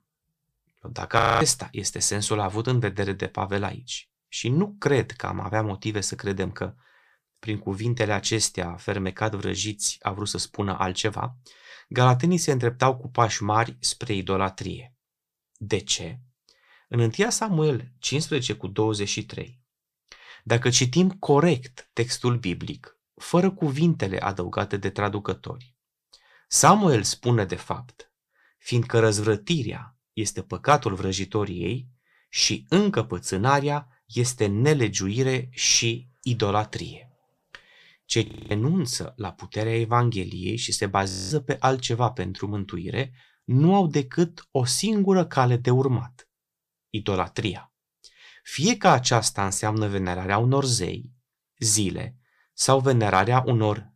dacă acesta este sensul avut în vedere de Pavel aici. Și nu cred că am avea motive să credem că, prin cuvintele acestea, fermecat vrăjiți, a vrut să spună altceva. Galatenii se întreptau cu pași mari spre idolatrie. De ce? În 1 Samuel, 15 cu 23. Dacă citim corect textul biblic, fără cuvintele adăugate de traducători, Samuel spune, de fapt, fiindcă răzvrătirea este păcatul vrăjitoriei, și încăpățânarea este nelegiuire și idolatrie. Cei renunță la puterea Evangheliei și se bazează pe altceva pentru mântuire, nu au decât o singură cale de urmat, idolatria. Fie că aceasta înseamnă venerarea unor zei, zile, sau venerarea unor